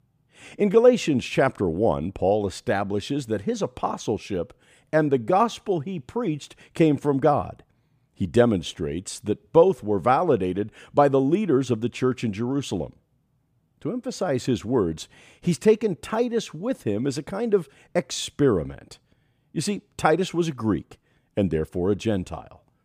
In Galatians chapter 1, Paul establishes that his apostleship and the gospel he preached came from God. He demonstrates that both were validated by the leaders of the church in Jerusalem. To emphasize his words, he's taken Titus with him as a kind of experiment. You see, Titus was a Greek and therefore a Gentile.